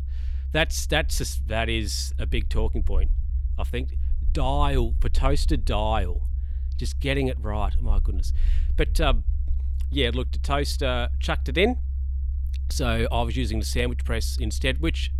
that's that's just, that is a big talking point. I think dial for toaster dial, just getting it right. Oh, My goodness, but uh, yeah, look, the toaster, chucked it in so i was using the sandwich press instead which